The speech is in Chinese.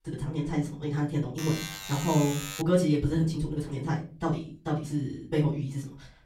这个常年菜是什么。”因为她是听得懂英文。然后我哥其实也不是很清楚那个常年菜到底到底是背后寓意是什